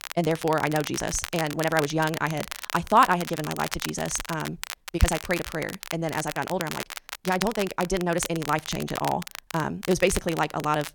and therefore i know jesus and whenever i was young i had I thought I had given my life to Jesus um, because I prayed a prayer. And then as I've gotten older, I'm like, yeah, I don't think I didn't notice any life change at all. Um, it was basically like a lot of